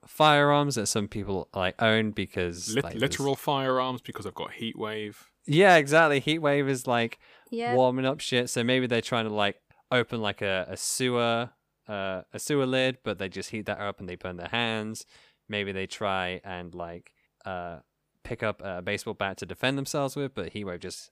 firearms that some people like own because L- like, literal there's... firearms because I've got heat wave. Yeah, exactly. Heat wave is like yeah. warming up shit. So maybe they're trying to like open like a, a sewer, uh a sewer lid, but they just heat that up and they burn their hands. Maybe they try and like uh pick up a baseball bat to defend themselves with, but he will just,